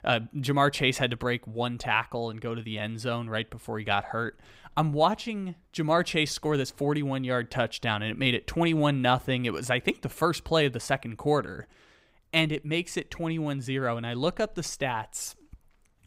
Jamar Chase had to break one tackle and go to the end zone right before he got hurt. I'm watching Jamar Chase score this 41-yard touchdown and it made it 21-nothing. It was I think the first play of the second quarter. And it makes it 21 0. And I look up the stats.